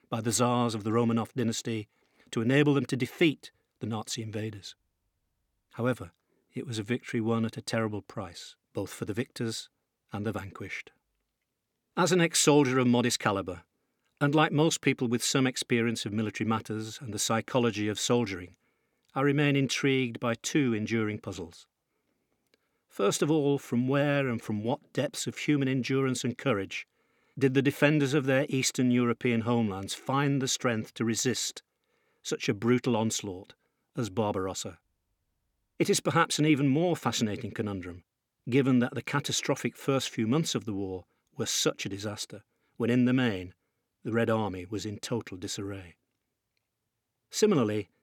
by the Tsars of the Romanov dynasty to enable them to defeat the Nazi invaders. However, it was a victory won at a terrible price, both for the victors and the vanquished. As an ex-soldier of modest calibre, and like most people with some experience of military matters and the psychology of soldiering, I remain intrigued by two enduring puzzles. First of all, from where and from what depths of human endurance and courage did the defenders of their Eastern European homelands find the strength to resist such a brutal onslaught as Barbarossa? It is perhaps an even more fascinating conundrum, given that the catastrophic first few months of the war were such a disaster, when in the main the Red Army was in total disarray. Similarly,